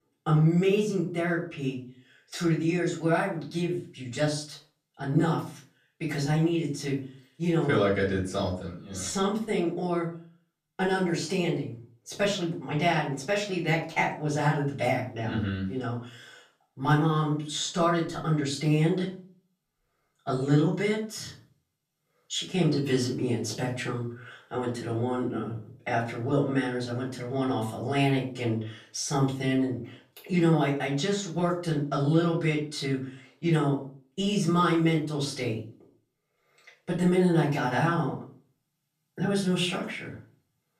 amazing therapy through the years where I would give you just enough because I needed to, you know, feel like I did something. Yeah. Something or an understanding especially my dad and especially that cat was out of the bag now mm-hmm. you know my mom started to understand a little bit she came to visit me at spectrum i went to the one uh, after wilton manners i went to the one off atlantic and something and you know i, I just worked an, a little bit to you know ease my mental state but the minute i got out there was no structure